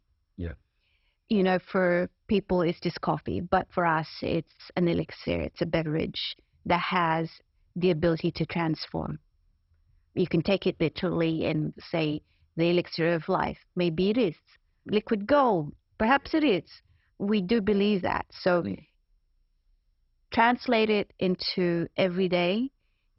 Yeah. You know, for people, it's just coffee, but for us, it's an elixir, it's a beverage that has the ability to transform. You can take it literally and say, the elixir of life. Maybe it is liquid gold. Perhaps it is. We do believe that. So yeah. translate it into everyday.